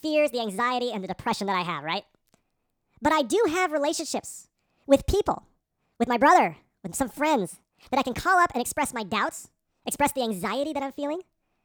fears, the anxiety, and the depression that I have, right? But I do have relationships with people, with my brother, with some friends that I can call up and express my doubts, express the anxiety that I'm feeling,